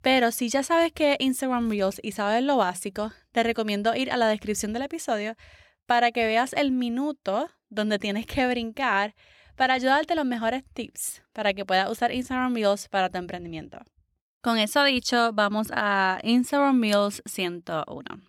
Pero si ya sabes qué es Instagram Reels y sabes lo básico, te recomiendo ir a la descripción del episodio para que veas el minuto donde tienes que brincar. Para ayudarte, los mejores tips para que puedas usar Instagram Reels para tu emprendimiento. Con eso dicho, vamos a Instagram Reels 101.